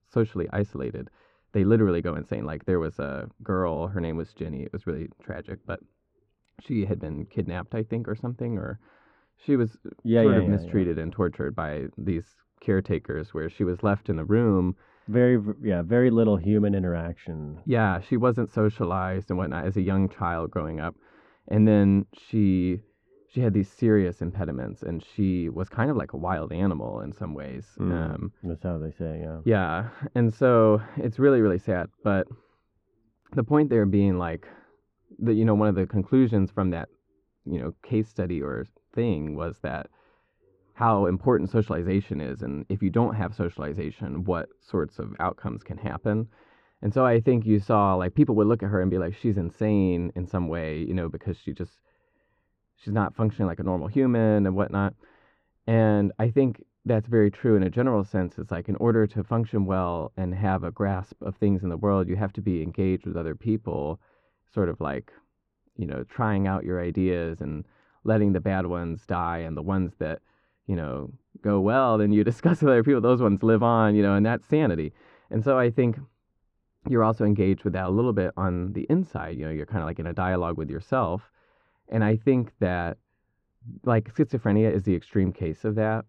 socially isolated, they literally go insane. Like there was a girl; her name was Jenny. It was really tragic, but she had been kidnapped, I think, or something. Or she was yeah, sort yeah, of mistreated yeah, yeah. and tortured by these caretakers, where she was left in a room. Very yeah, very little human interaction. Yeah, she wasn't socialized and whatnot as a young child growing up, and then she. She had these serious impediments and she was kind of like a wild animal in some ways. Mm. Um, That's how they say, it, yeah. Yeah. And so it's really, really sad. But the point there being like that, you know, one of the conclusions from that, you know, case study or thing was that how important socialization is. And if you don't have socialization, what sorts of outcomes can happen? And so I think you saw like people would look at her and be like, she's insane in some way, you know, because she just. She's not functioning like a normal human and whatnot. And I think that's very true in a general sense. It's like in order to function well and have a grasp of things in the world, you have to be engaged with other people, sort of like, you know, trying out your ideas and letting the bad ones die and the ones that, you know, go well, then you discuss with other people, those ones live on, you know, and that's sanity. And so I think you're also engaged with that a little bit on the inside. You know, you're kind of like in a dialogue with yourself. And I think that, like, schizophrenia is the extreme case of that,